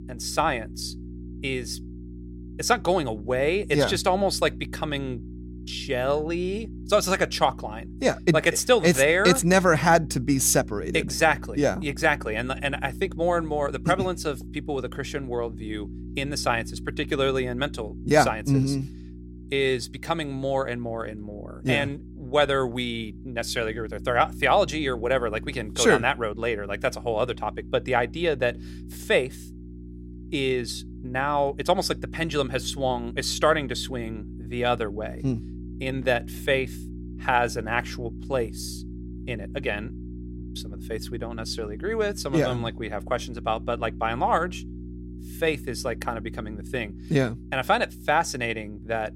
and science is—it's not going away. It's yeah. just almost like becoming jelly. So it's like a chalk line. Yeah, it, like it's still it's, there. It's never had to be separated. Exactly. Yeah. Exactly. And and I think more and more the prevalence of people with a Christian worldview in the sciences, particularly in mental yeah. sciences. Mm-hmm. Is becoming more and more and more. Yeah. And whether we necessarily agree with our th- theology or whatever, like we can go sure. down that road later, like that's a whole other topic. But the idea that faith is now, it's almost like the pendulum has swung, is starting to swing the other way, hmm. in that faith has an actual place in it. Again, some of the faiths we don't necessarily agree with, some of yeah. them like we have questions about, but like by and large, faith is like kind of becoming the thing. Yeah. And I find it fascinating that